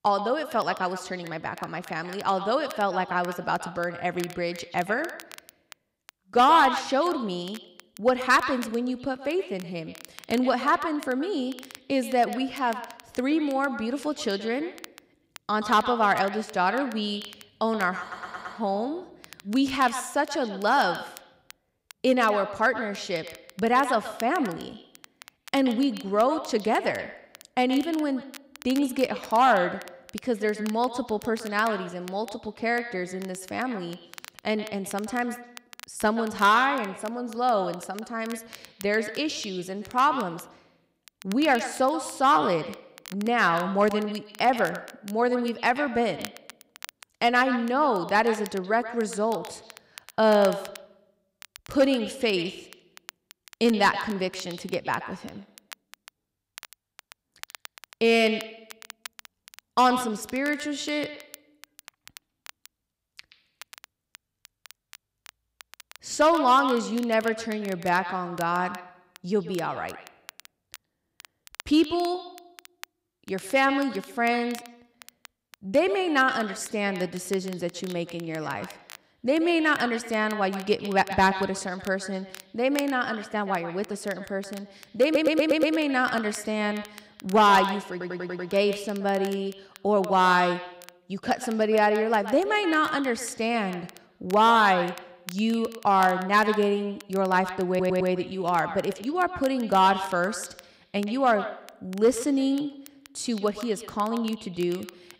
although it felt like i was turning my back on my family although it felt like i was about to burn every bridge ever god showed me what happens when you put faith in him? And what happened for me is that we have three more beautiful children on top of our eldest daughter. We own our home. We have such a love in our partnership, but as a family, and we grow together. And even when things get hard, because there's multiple personalities and multiple characters in this family, and, and sometimes Someone's high and someone's low, and sometimes there's issues and problems. We are so solid now, more than we ever, more than we've ever been. And I know that is a direct result of putting faith in that conviction to get back with him. And on some spiritual shit. So long as you never turn your back on God, you'll be all right. People, your family, your friends, they may not understand the decisions that you make in your life. They may not understand why you get back with a certain person. They may not understand why you're with a certain person. They may not understand why you forgave somebody or why you cut somebody out of your life. They may not understand why. You are navigating your life the way that you are. But if you are putting God first and you are listening to what He is calling you to do,